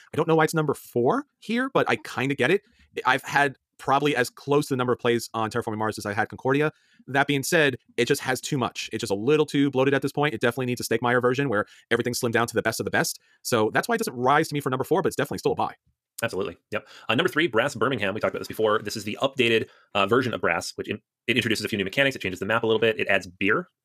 I don't know why it's number four here, but I kind of get it. I've had probably as close to the number of plays on Terraforming Mars as I had Concordia. That being said, it just has too much. It's just a little too bloated at this point. It definitely needs a Steakmeyer version where everything's slimmed down to the best of the best. So that's why it doesn't rise to me for number four, but it's definitely still a buy. Absolutely, yep. Uh, number three, Brass Birmingham. We talked about this before. This is the updated uh, version of Brass, which in, it introduces a few new mechanics. It changes the map a little bit. It adds beer